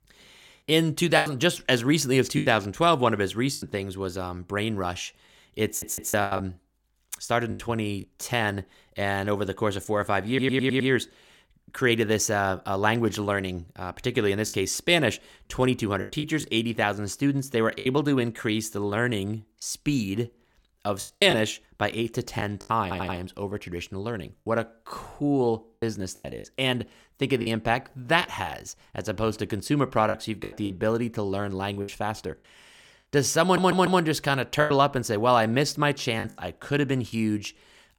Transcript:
In 2000, just as recently as 2012, one of his recent things was um, Brain Rush. It's um, started in 2010, and over the course of four or five years, created this uh, language learning, uh, particularly in this case Spanish. 2,200 teachers, 80,000 students. They were able to increase the learning speed. Of Spanish by eight to 10 times over traditional learning. What a cool business that is. And think of the impact that has as opposed to consumer products. You've got the ability to learn language faster. Does someone just kind of turtle up and say, Well, I missed my chance. I could have been huge.